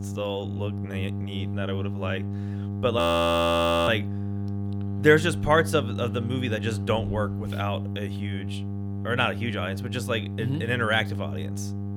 still look ne- neat that I would have liked, but like, there's just parts of of the movie that just don't work without a huge. Or, not a huge audience, but just like an, mm-hmm. an interactive audience.